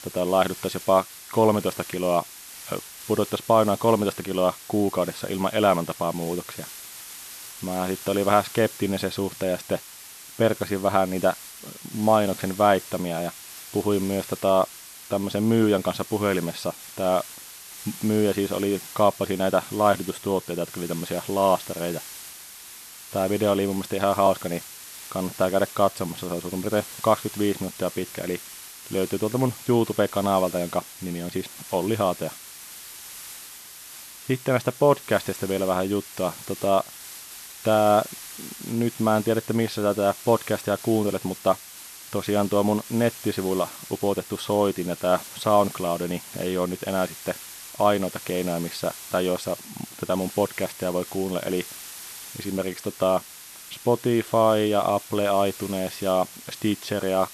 tota, laihduttaisi jopa 13 kiloa, pudottaisi painoa 13 kiloa kuukaudessa ilman elämäntapaa muutoksia. Mä sitten olin vähän skeptinen se suhteen ja sitten perkasin vähän niitä mainoksen väittämiä ja puhuin myös tota, tämmöisen myyjän kanssa puhelimessa. Tämä myyjä siis oli kaappasi näitä laihdutustuotteita, jotka oli tämmöisiä laastareita. Tämä video oli mun mielestä ihan hauska, niin kannattaa käydä katsomassa. Se on suurin 25 minuuttia pitkä, eli löytyy tuolta mun YouTube-kanavalta, jonka nimi on siis Olli Haatea. Sitten näistä podcasteista vielä vähän juttua. Tota, tämä nyt mä en tiedä, että missä sä tätä podcastia kuuntelet, mutta tosiaan tuo mun nettisivuilla upotettu soitin ja tämä SoundCloud, niin ei ole nyt enää sitten ainoita keinoja, missä tai joissa tätä mun podcastia voi kuunnella. Eli esimerkiksi tota Spotify ja Apple iTunes ja Stitcher ja